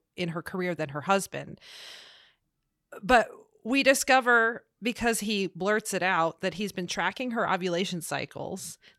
in her career than her husband, but. We discover because he blurts it out that he's been tracking her ovulation cycles,